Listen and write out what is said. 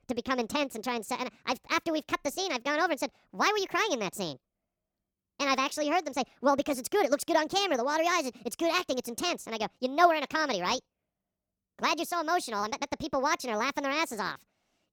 to become intense and try and set and i've after we've cut the scene i've gone over and said why were you crying in that scene and i've actually heard them say well because it's good it looks good on camera the watery eyes it, it's good acting it's intense and i go you know we're in a comedy right Glad you're so emotional. I bet, bet the people watching are laughing their asses off.